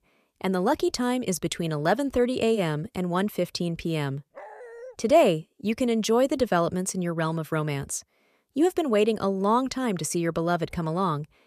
and the lucky time is between 11:30 a.m. and 1:15 p.m. Today, you can enjoy the developments in your realm of romance. You have been waiting a long time to see your beloved come along,